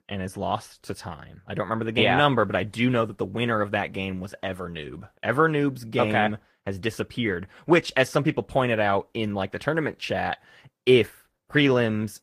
and is lost to time. I don't remember the game yeah. number, but I do know that the winner of that game was Evernoob. Evernoob's game okay. has disappeared, which as some people pointed out in like the tournament chat, if Prelims